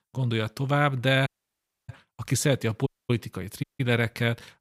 gondolja tovább, de aki szereti a politikai trilereket,